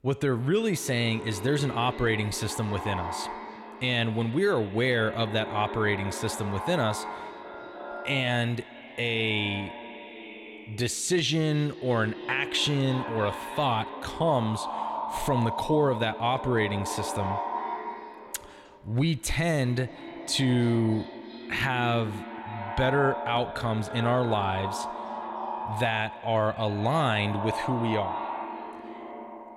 what they're really saying is there's an operating system within us. And when we're aware of that operating system within us, and a decision or an action or a thought comes, from the core of that operating system, we tend to have better outcomes in our lives that are aligned with who we are.